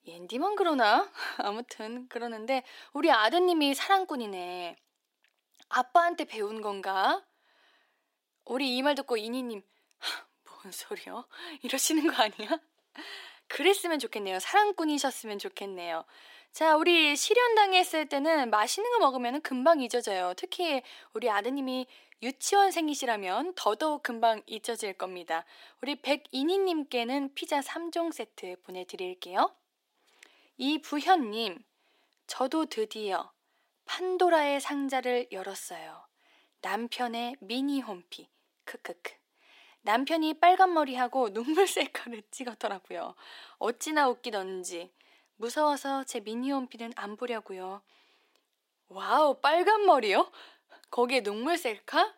옌디만 그러나 아무튼 그러는데 우리 아드님이 사랑꾼이네 아빠한테 배운 건가? 우리 이말 듣고 이니님, 하, "뭔 소리요? 이러시는 거 아니야?" 그랬으면 좋겠네요. 사랑꾼이셨으면 좋겠네요. 자, 우리 실연당했을 때는 맛있는 거 먹으면 금방 잊어져요. 특히 우리 아드님이 유치원생이시라면 더더욱 금방 잊어질 겁니다. 우리 백이니님께는 피자 3종 세트 보내드릴게요. 이부현님, 저도 드디어 판도라의 상자를 열었어요. 남편의 미니홈피. 크크크 남편이 빨간 머리하고 눈물 셀카를 찍었더라고요 어찌나 웃기던지 무서워서 제 미니홈피는 안 보려고요 와우 빨간 머리요 거기에 눈물 셀카